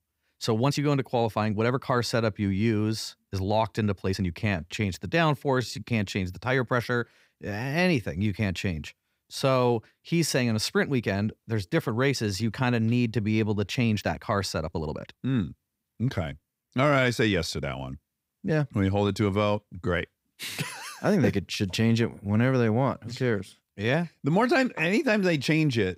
so once you go into qualifying whatever car setup you use is locked into place and you can't change the downforce you can't change the tire pressure anything you can't change so he's saying in a sprint weekend there's different races you kind of need to be able to change that car setup a little bit mm. okay all right i say yes to that one yeah when you hold it to a vote great I think they could should change it whenever they want. Who cares? Yeah. The more time, anytime they change it,